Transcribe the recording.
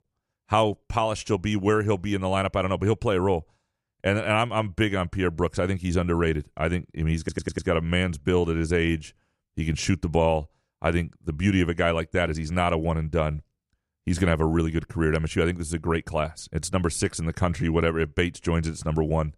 How polished he'll be, where he'll be in the lineup, I don't know, but he'll play a role. And, and I'm, I'm big on Pierre Brooks. I think he's underrated. I think I mean, he's got a man's build at his age. He can shoot the ball. I think the beauty of a guy like that is he's not a one and done. He's going to have a really good career at MSU. I think this is a great class. It's number six in the country. Whatever if Bates joins it, it's number one.